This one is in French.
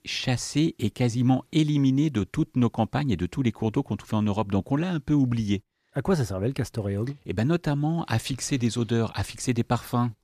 chassé et quasiment éliminé de toutes nos campagnes et de tous les cours d'eau qu'on trouvait en Europe, donc on l'a un peu oublié. À quoi ça servait le castor Eh ben notamment à fixer des odeurs, à fixer des parfums.